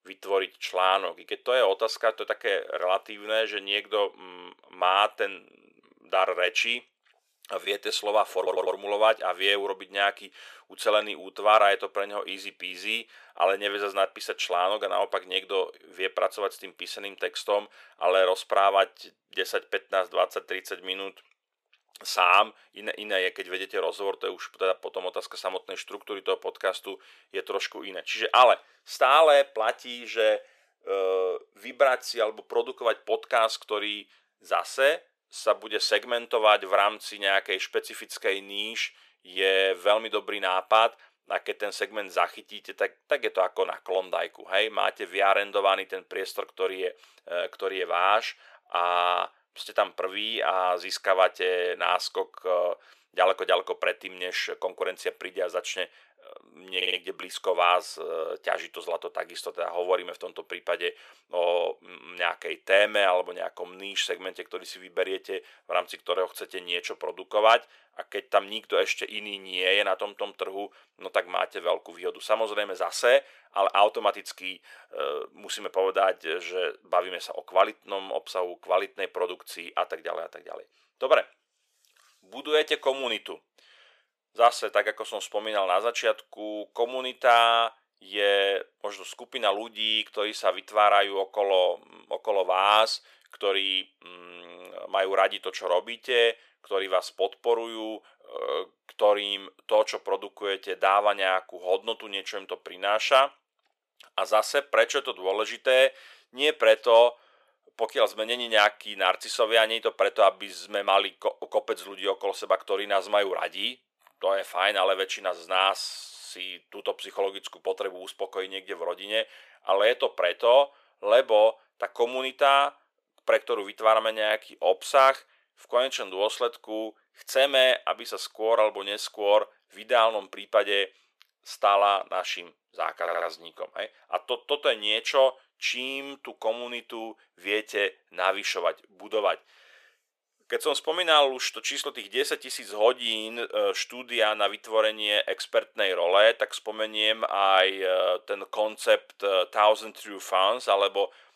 vytvoriť článok. I keď to je otázka, to je také relatívne, že niekto mm, má ten dar reči, a vie tie slova formulovať a vie urobiť nejaký ucelený útvar a je to pre neho easy peasy, ale nevie zase nadpísať článok a naopak niekto vie pracovať s tým písaným textom, ale rozprávať 10, 15, 20, 30 minút sám. Iné, iné je, keď vedete rozhovor, to je už teda potom otázka samotnej štruktúry toho podcastu, je trošku iné. Čiže ale stále platí, že uh, vybrať si alebo produkovať podcast, ktorý zase, sa bude segmentovať v rámci nejakej špecifickej nýž, je veľmi dobrý nápad. A keď ten segment zachytíte, tak, tak je to ako na klondajku. Hej. Máte vyarendovaný ten priestor, ktorý je, ktorý je váš a ste tam prvý a získavate náskok ďaleko, ďaleko predtým, než konkurencia príde a začne niekde blízko vás ťaží to zlato takisto. Teda hovoríme v tomto prípade o nejakej téme alebo nejakom níž segmente, ktorý si vyberiete, v rámci ktorého chcete niečo produkovať a keď tam nikto ešte iný nie je na tomto trhu, no tak máte veľkú výhodu. Samozrejme zase, ale automaticky musíme povedať, že bavíme sa o kvalitnom obsahu, kvalitnej produkcii a tak ďalej a tak ďalej. Dobre, budujete komunitu, Zase, tak ako som spomínal na začiatku, komunita je možno skupina ľudí, ktorí sa vytvárajú okolo, okolo vás, ktorí majú radi to, čo robíte, ktorí vás podporujú, ktorým to, čo produkujete, dáva nejakú hodnotu, niečo im to prináša. A zase, prečo je to dôležité, nie preto, pokiaľ sme neni nejakí narcisovia, nie je to preto, aby sme mali ko- kopec ľudí okolo seba, ktorí nás majú radi. To je fajn, ale väčšina z nás si túto psychologickú potrebu uspokojí niekde v rodine. Ale je to preto, lebo tá komunita, pre ktorú vytvárame nejaký obsah, v konečnom dôsledku chceme, aby sa skôr alebo neskôr v ideálnom prípade stala našim zákazníkom. A to, toto je niečo, čím tú komunitu viete navyšovať, budovať. Keď som spomínal už to číslo tých 10 tisíc hodín štúdia na vytvorenie expertnej role, tak spomeniem aj ten koncept 1000 true fans, alebo